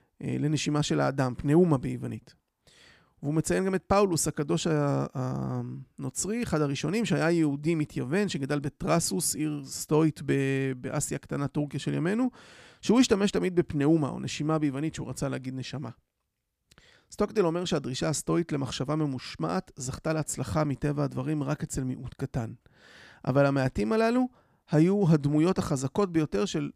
לנשימה של האדם, פנאומה ביוונית. והוא מציין גם את פאולוס, הקדוש הנוצרי, אחד הראשונים, שהיה יהודי מתייוון, שגדל בטרסוס, עיר סטואית באסיה הקטנה, טורקיה של ימינו, שהוא השתמש תמיד בפנאומה, או נשימה ביוונית שהוא רצה להגיד נשמה. סטוקדל אומר שהדרישה הסטואית למחשבה ממושמעת זכתה להצלחה מטבע הדברים רק אצל מיעוט קטן. אבל המעטים הללו היו הדמויות החזקות ביותר של